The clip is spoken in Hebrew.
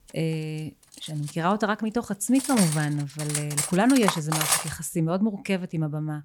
שאני מכירה אותה רק מתוך עצמי כמובן, אבל לכולנו יש איזו מערכת יחסים מאוד מורכבת עם הבמה,